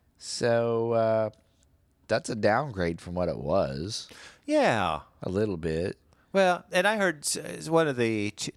So uh, that's a downgrade from what it was. Yeah, a little bit. Well, and I heard one of the t-